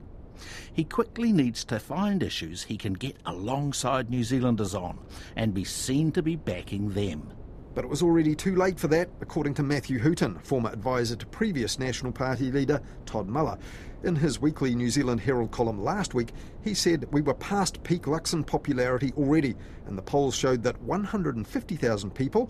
he quickly needs to find issues he can get alongside New Zealanders on and be seen to be backing them. But it was already too late for that, according to Matthew Hooton, former adviser to previous National Party leader Todd Muller. In his weekly New Zealand Herald column last week, he said we were past peak Luxon popularity already, and the polls showed that 150,000 people